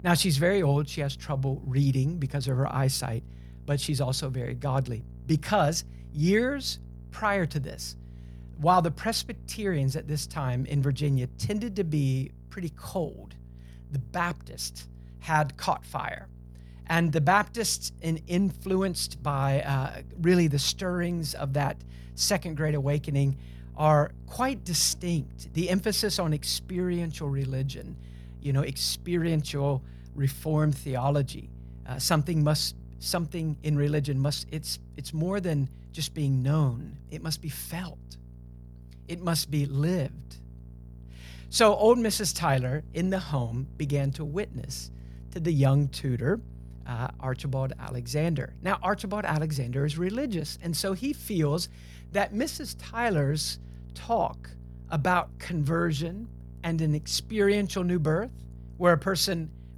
Now, she's very old. She has trouble reading because of her eyesight, but she's also very godly. Because years prior to this, while the Presbyterians at this time in Virginia tended to be pretty cold, the Baptists, had caught fire, and the Baptists, influenced by uh, really the stirrings of that second great awakening, are quite distinct. The emphasis on experiential religion, you know, experiential reform theology. Uh, something must, something in religion must. It's it's more than just being known. It must be felt. It must be lived. So, Old Missus Tyler in the home began to witness. To the young tutor, uh, Archibald Alexander. Now, Archibald Alexander is religious, and so he feels that Mrs. Tyler's talk about conversion and an experiential new birth, where a person